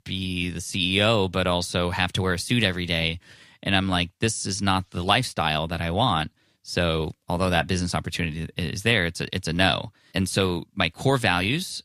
be the CEO, but also have to wear a suit every day. And I'm like, this is not the lifestyle that I want. So, although that business opportunity is there, it's a, it's a no. And so, my core values,